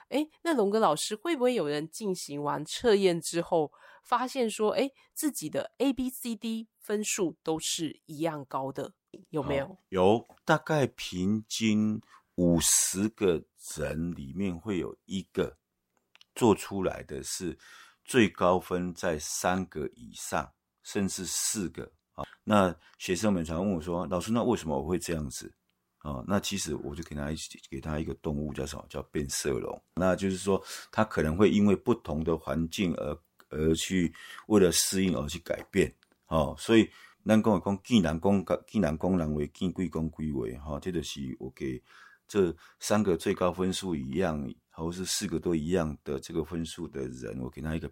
哎，那龙哥老师会不会有人进行完测验之后，发现说，哎，自己的 A、B、C、D 分数都是一样高的？有没有？有，大概平均。五十个人里面会有一个做出来的是最高分在三个以上，甚至四个啊。那学生们常问我说：“老师，那为什么我会这样子？”啊，那其实我就给他一起给他一个动物叫什么叫变色龙，那就是说他可能会因为不同的环境而而去为了适应而去改变。哦，所以咱讲我讲既然公既然公然为既贵工贵为哈，这就是我给。这三个最高分数一样，或是四个都一样的这个分数的人，我给他一个